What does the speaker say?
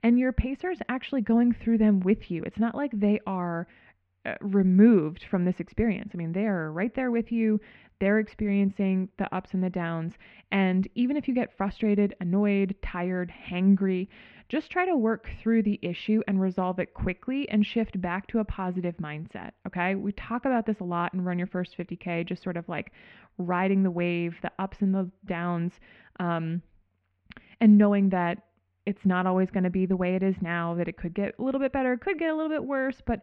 and your pacer is actually going through them with you it's not like they are Removed from this experience. I mean, they are right there with you. They're experiencing the ups and the downs. And even if you get frustrated, annoyed, tired, hangry, just try to work through the issue and resolve it quickly and shift back to a positive mindset. Okay. We talk about this a lot in Run Your First 50K, just sort of like riding the wave, the ups and the downs, um, and knowing that it's not always going to be the way it is now that it could get a little bit better could get a little bit worse but